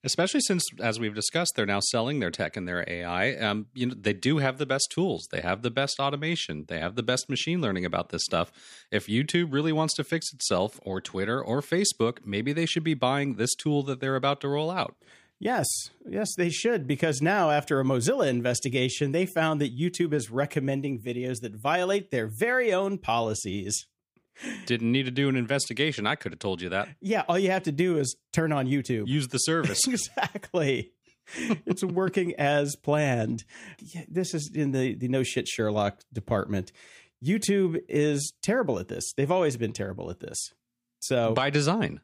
Especially since, as we've discussed, they're now selling their tech and their AI. Um, you know, they do have the best tools. They have the best automation. They have the best machine learning about this stuff. If YouTube really wants to fix itself, or Twitter, or Facebook, maybe they should be buying this tool that they're about to roll out. Yes, yes, they should. Because now, after a Mozilla investigation, they found that YouTube is recommending videos that violate their very own policies didn't need to do an investigation i could have told you that yeah all you have to do is turn on youtube use the service exactly it's working as planned this is in the, the no shit sherlock department youtube is terrible at this they've always been terrible at this so by design